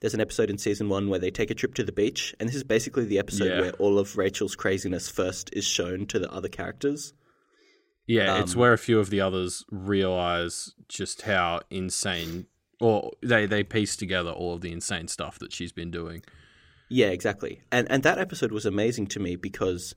an episode in season one where they take a trip to the beach, and this is basically the episode yeah. where all of Rachel's craziness first is shown to the other characters. Yeah, um, it's where a few of the others realize just how insane or they they piece together all of the insane stuff that she's been doing. Yeah, exactly. And, and that episode was amazing to me because.